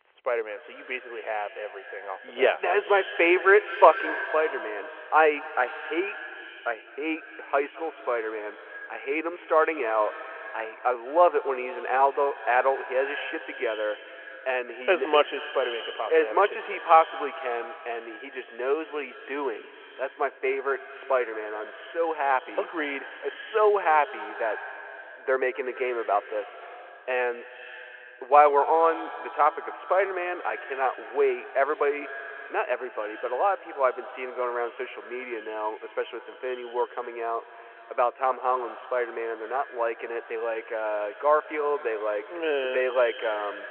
spider-man so you basically have everything off yeah that is my favorite fucking spider-man i I hate i hate high school spider-man i hate him starting out i, I love it when he's an aldo, adult he has his shit together and he As much he, as Spider Man can possibly as have much a as he possibly can, and he just knows what he's doing. That's my favorite Spider Man. I'm so happy. Agreed. So happy that they're making a game about this. And while we're on the topic of Spider Man, I cannot wait. Everybody, not everybody, but a lot of people I've been seeing going around social media now, especially with Infinity War coming out, about Tom Holland Spider Man. They're not liking it. They like uh, Garfield. They like mm. they like. um